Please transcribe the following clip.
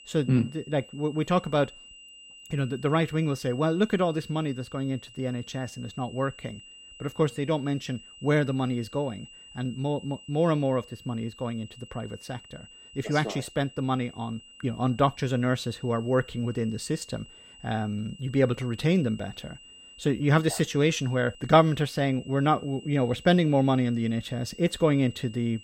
So, th- mm. th- like w- we talk about, you know, the, the right wing will say, "Well, look at all this money that's going into the NHS and it's not working." But of course, they don't mention where the money is going, and more, more and more of this money is going into the private sector. If That's you actually right. spent the money on, you know, on doctors and nurses who are working within the system, um, you'd be able to retain them better. So you have this yeah. situation where the government are saying we're not, you know, we're spending more money on the NHS. It's going